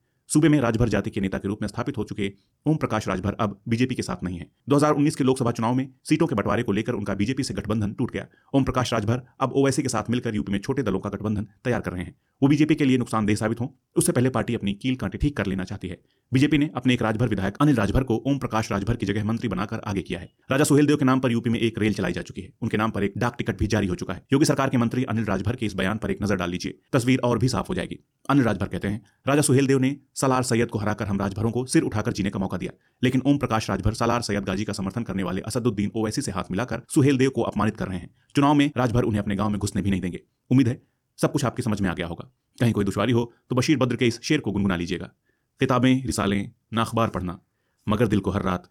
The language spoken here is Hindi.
सूबे में राजभर जाति के नेता के रूप में स्थापित हो चुके ओम प्रकाश राजभर अब बीजेपी के साथ नहीं है 2019 के लोकसभा चुनाव में सीटों के बंटवारे को लेकर उनका बीजेपी से गठबंधन टूट गया ओम प्रकाश राजभर अब ओ के साथ मिलकर यूपी में छोटे दलों का गठबंधन तैयार कर रहे हैं वो बीजेपी के लिए नुकसानदेह साबित हों उससे पहले पार्टी अपनी कील कांटे ठीक कर लेना चाहती है बीजेपी ने अपने एक राजभर विधायक अनिल राजभर को ओम प्रकाश राजभर की जगह मंत्री बनाकर आगे किया है राजा सुहेल देव के नाम पर यूपी में एक रेल चलाई जा चुकी है उनके नाम पर एक डाक टिकट भी जारी हो चुका है योगी सरकार के मंत्री अनिल राजभर के इस बयान पर एक नजर डाल लीजिए तस्वीर और भी साफ हो जाएगी अनिल राजभर कहते हैं राजा सुहेल देव ने सलार सैयद को हराकर हम राजभरों को सिर उठाकर जीने का मौका दिया लेकिन ओम प्रकाश राजभर सालार सैयद गाजी का समर्थन करने वाले असदुद्दीन ओवैसी से हाथ मिलाकर सुहेल देव को अपमानित कर रहे हैं चुनाव में राजभर उन्हें अपने गांव में घुसने भी नहीं देंगे उम्मीद है सब कुछ आपके समझ में आ गया होगा कहीं कोई दुश्वारी हो तो बशीर बद्र के इस शेर को गुनगुना लीजिएगा किताबें रिसाले ना अखबार पढ़ना मगर दिल को हर रात